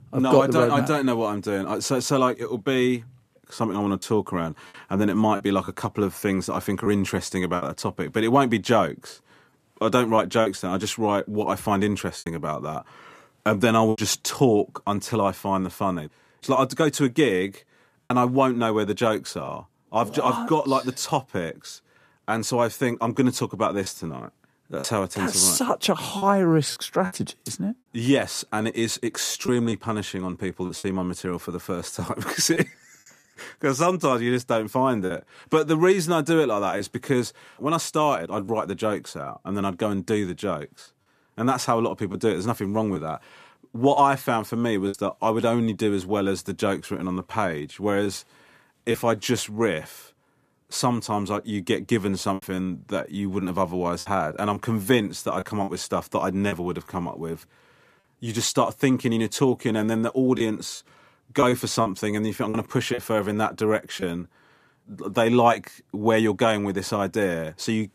I've no, I don't, I don't know what I'm doing. So, so like, it will be something I want to talk around. And then it might be like a couple of things that I think are interesting about that topic. But it won't be jokes. I don't write jokes now. I just write what I find interesting about that. And then I will just talk until I find the funny. It's so like I'd go to a gig and I won't know where the jokes are. I've, j- I've got like the topics. And so I think I'm going to talk about this tonight. That's how I tend that's to run. That's such a high risk strategy, isn't it? Yes. And it is extremely punishing on people that see my material for the first time because, it, because sometimes you just don't find it. But the reason I do it like that is because when I started, I'd write the jokes out and then I'd go and do the jokes. And that's how a lot of people do it. There's nothing wrong with that. What I found for me was that I would only do as well as the jokes written on the page. Whereas if I just riff, Sometimes you get given something that you wouldn't have otherwise had. And I'm convinced that I come up with stuff that I never would have come up with. You just start thinking and you're talking, and then the audience go for something, and you think, I'm going to push it further in that direction. They like where you're going with this idea. So you